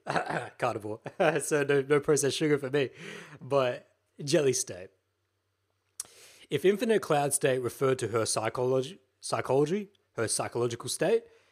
carnivore so no, no processed sugar for me but jelly state if infinite cloud state referred to her psychology psychology her psychological state